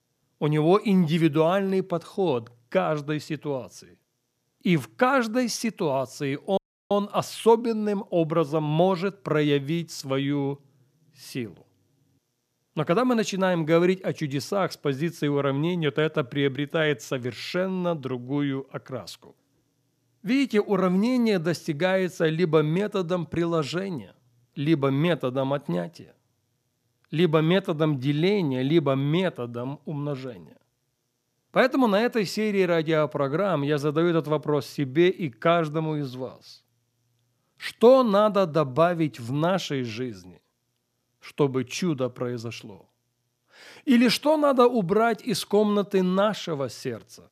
У него индивидуальный подход к каждой ситуации. И в каждой ситуации он особенным образом может проявить свою силу. Но когда мы начинаем говорить о чудесах с позиции уравнения, то это приобретает совершенно другую окраску. Видите, уравнение достигается либо методом приложения, либо методом отнятия, либо методом деления, либо методом умножения. Поэтому на этой серии радиопрограмм я задаю этот вопрос себе и каждому из вас. Что надо добавить в нашей жизни, чтобы чудо произошло? Или что надо убрать из комнаты нашего сердца,